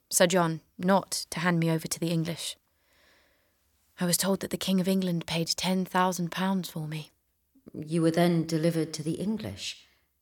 sir john not to hand me over to the english i was told that the king of england paid ten thousand pounds for me you were then delivered to the english